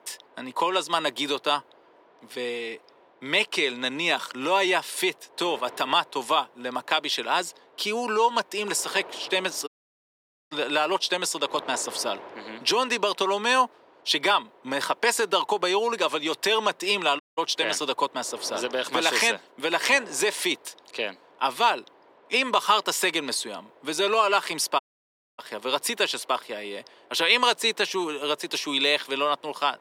אני כל הזמן אגיד אותה, ומקל נניח לא היה פיט טוב, התאמה טובה למכבי של אז, כי הוא לא מתאים לשחק, 12, לעלות 12 דקות מהספסל. Mm-hmm. ג'ון דיברטולומיאו, שגם מחפש את דרכו ביורווליגה אבל יותר מתאים לעלות 12 דקות מהספסל זה בערך ולכן זה פיט כן אבל אם בחרת סגל מסוים וזה לא הלך עם ספאחיה ורצית שספאחיה יהיה עכשיו אם רצית שהוא רצית שהוא ילך ולא נתנו לך